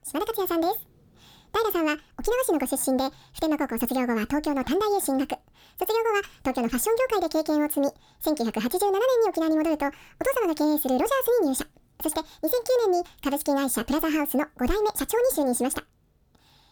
島田克也さんです。平良さんは沖縄市のご出身で、普天間高校卒業後は東京の短大へ進学。卒業後は東京のファッション業界で経験を積み、1987年に沖縄に戻ると、お父様が経営するロジャースに入社、そして2009年に株式会社プラザハウスの5代目社長に就任しました